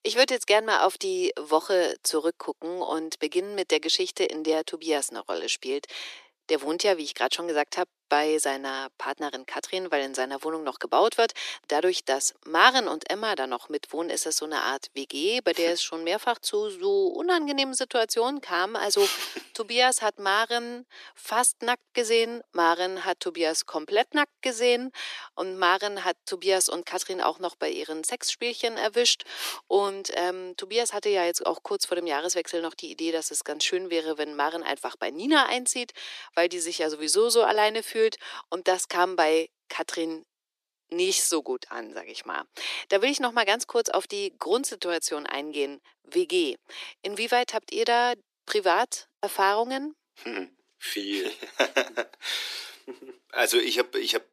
ich würde jetzt gerne mal auf die Woche zurückgucken und beginnen mit der Geschichte, in der Tobias eine Rolle spielt. Der wohnt ja, wie ich gerade schon gesagt habe bei seiner Partnerin Katrin, weil in seiner Wohnung noch gebaut wird. Dadurch, dass Maren und Emma da noch mitwohnen, ist das so eine Art WG, bei der es schon mehrfach zu so unangenehmen Situationen kam. Also Tobias hat Maren fast nackt gesehen, Maren hat Tobias komplett nackt gesehen und Maren hat Tobias und Katrin auch noch bei ihren Sexspielchen erwischt. Und ähm, Tobias hatte ja jetzt auch kurz vor dem Jahreswechsel noch die Idee, dass es ganz schön wäre, wenn Maren einfach bei Nina einzieht, weil die sich ja sowieso so alleine fühlt. Und das kam bei Katrin nicht so gut an, sage ich mal. Da will ich noch mal ganz kurz auf die Grundsituation eingehen. WG, inwieweit habt ihr da Privaterfahrungen? Hm. Viel. also ich habe ich hab